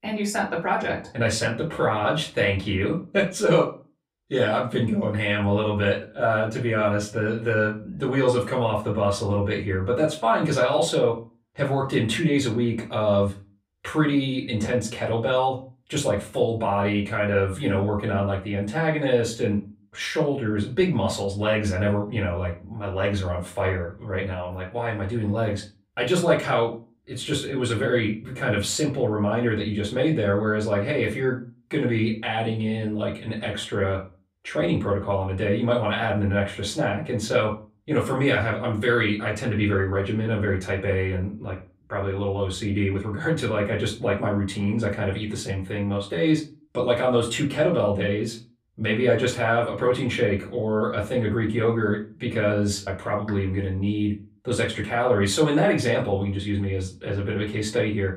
And you sent the project. And I sent the proj, thank you. so yeah, I've been going ham a little bit, uh, to be honest. the the The wheels have come off the bus a little bit here, but that's fine because I also have worked in two days a week of pretty intense kettlebell, just like full body kind of you know working on like the antagonist and shoulders, big muscles, legs. I never you know like my legs are on fire right now. I'm like, why am I doing legs? I just like how it's just it was a very kind of simple reminder that you just made there. Whereas like, hey, if you're going to be adding in like an extra. Training protocol on a day, you might want to add in an extra snack. And so, you know, for me, I have, I'm very, I tend to be very regimented. I'm very type A and like probably a little OCD with regard to like, I just like my routines. I kind of eat the same thing most days. But like on those two kettlebell days, maybe I just have a protein shake or a thing of Greek yogurt because I probably am going to need those extra calories. So in that example, we can just use me as, as a bit of a case study here.